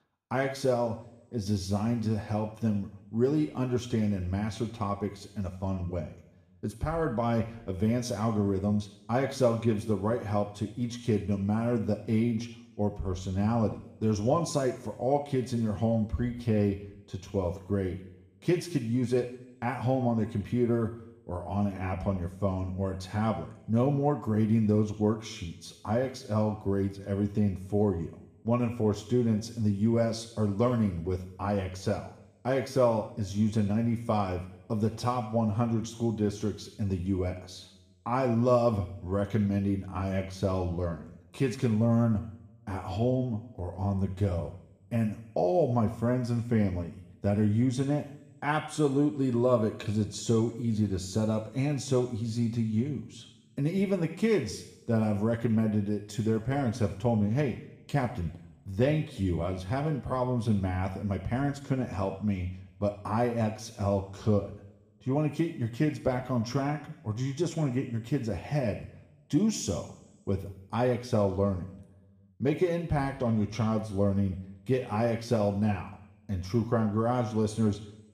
IXL is designed to help them really understand and master topics in a fun way. It's powered by advanced algorithms. IXL gives the right help to each kid no matter the age or personality there's one site for all kids in your home pre-k to 12th grade kids could use it at home on their computer or on an app on your phone or a tablet no more grading those worksheets ixl grades everything for you one in four students in the u.s are learning with ixl ixl is used in 95 of the top 100 school districts in the u.s i love recommending ixl learning kids can learn at home or on the go. And all my friends and family that are using it absolutely love it because it's so easy to set up and so easy to use. And even the kids that I've recommended it to their parents have told me hey, Captain, thank you. I was having problems in math and my parents couldn't help me, but IXL could. Do you want to get your kids back on track or do you just want to get your kids ahead? Do so with IXL Learning. Make an impact on your child's learning. Get IXL now, and True Crime Garage listeners